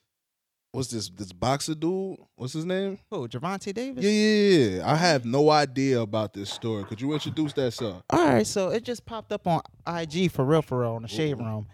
What's this this boxer dude? What's his name? Oh, Javante Davis? Yeah, yeah, yeah. I have no idea about this story. Could you introduce that sir? All right, so it just popped up on IG for real for real in the Ooh-oh. Shade room.